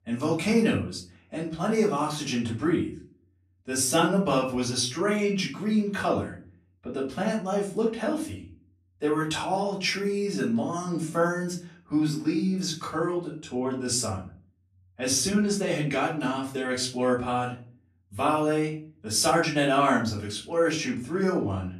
And volcanoes, and plenty of oxygen to breathe. The sun above was a strange green color, but the plant life looked healthy. There were tall trees and long ferns whose leaves curled toward the sun. As soon as they had gotten off their explorer pod, Vale, the sergeant at arms of Explorers Troop 301,